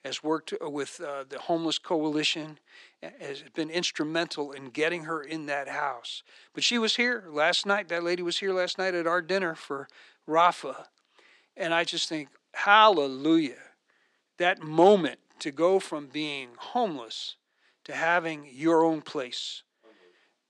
has worked with uh, the Homeless Coalition, has been instrumental in getting her in that house. But she was here last night. That lady was here last night at our dinner for Rafa. And I just think, hallelujah, that moment to go from being homeless to having your own place.